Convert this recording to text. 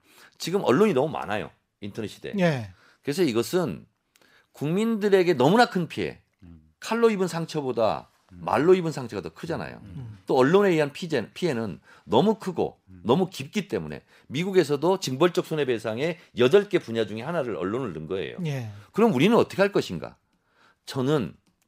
지금 언론이 너무 많아요 인터넷 시대. 에 예. 그래서 이것은 국민들에게 너무나 큰 피해. 칼로 입은 상처보다. 말로 입은 상처가 더 크잖아요. 음. 또 언론에 의한 피제, 피해는 너무 크고 음. 너무 깊기 때문에 미국에서도 징벌적 손해배상의 여덟 개 분야 중에 하나를 언론을 넣은 거예요. 예. 그럼 우리는 어떻게 할 것인가? 저는